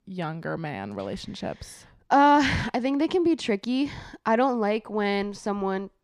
younger man relationships uh I think they can be tricky I don't like when someone